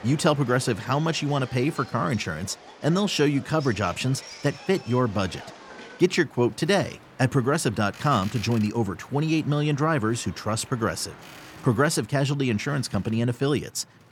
You tell Progressive how much you want to pay for car insurance, and they'll show you coverage options that fit your budget. Get your quote today at progressive.com to join the over 28 million drivers who trust Progressive. Progressive Casualty Insurance Company and Affiliates.